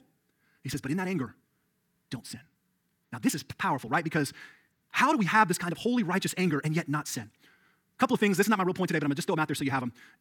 He says, but in that anger, don't sin. Now, this is powerful, right? Because how do we have this kind of holy, righteous anger and yet not sin? Couple of things. This is not my real point today, but I'm gonna just throw them out there so you have them.